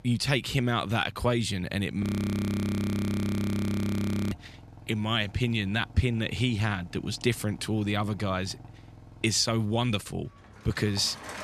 you take him out of that equation and it may in my opinion, that pin that he had that was different to all the other guys is so wonderful because